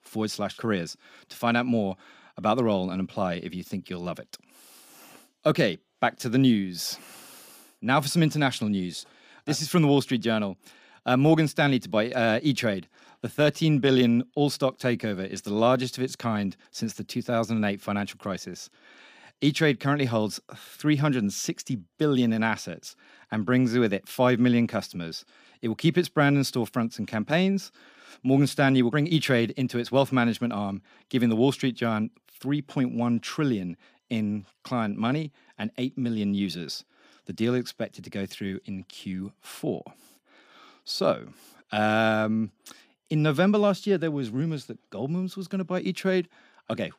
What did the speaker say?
forward slash careers to find out more about the role and apply if you think you'll love it. Okay, back to the news. Now for some international news. This Uh, is from the Wall Street Journal. Uh, Morgan Stanley to buy uh, E Trade. The 13 billion all stock takeover is the largest of its kind since the 2008 financial crisis e-trade currently holds 360 billion in assets and brings with it 5 million customers. it will keep its brand and storefronts and campaigns. morgan stanley will bring e-trade into its wealth management arm, giving the wall street giant 3.1 trillion in client money and 8 million users. the deal is expected to go through in q4. so, um, in november last year, there was rumors that Goldmooms was going to buy e-trade. okay,